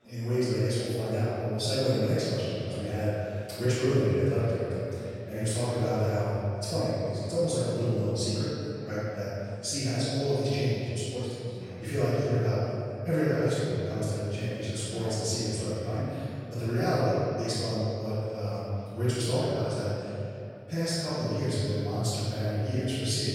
in ways that i guess we'll find out but we'll segue to my next question because sure. we had rich bruno here the athletic director and he was talking about how it's funny because it's almost like a little known secret right that c has all of these championship sports teams mm-hmm. you feel like you hear about every other high school when it comes to championship sports right. and c gets left behind but the reality based on what um, rich was talking about is that past couple of years have been monster banner years for c